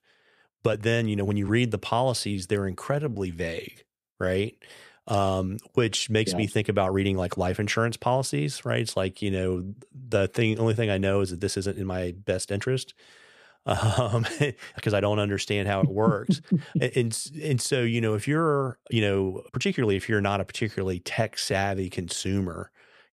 but then you know, when you read the policies, they're incredibly vague, right? Um, which makes yeah. me think about reading like life insurance policies right it's like you know the thing only thing i know is that this isn't in my best interest because um, i don't understand how it works and, and so you know if you're you know particularly if you're not a particularly tech savvy consumer